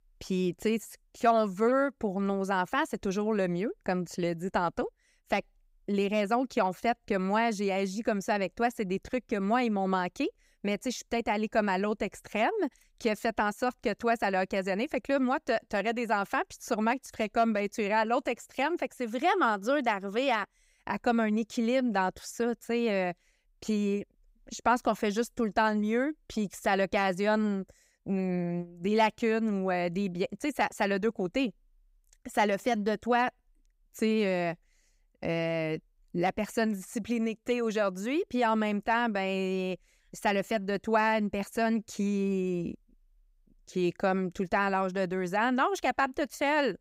puis, tu sais, ce qu'on veut pour nos enfants, c'est toujours le mieux, comme tu l'as dit tantôt. Fait que les raisons qui ont fait que moi, j'ai agi comme ça avec toi, c'est des trucs que moi, ils m'ont manqué. Mais, tu sais, je suis peut-être allée comme à l'autre extrême qui a fait en sorte que toi, ça l'a occasionné. Fait que là, moi, tu aurais des enfants puis sûrement que tu ferais comme, ben tu irais à l'autre extrême. Fait que c'est vraiment dur d'arriver à, à comme un équilibre dans tout ça, tu sais. Euh, puis je pense qu'on fait juste tout le temps le mieux puis que ça l'occasionne... Ou des lacunes ou des biens. Tu sais, ça, ça a le deux côtés. Ça le fait de toi, tu sais, euh, euh, la personne disciplinée que t'es aujourd'hui, puis en même temps, ben, ça le fait de toi une personne qui... qui est comme tout le temps à l'âge de deux ans. Non, je suis capable toute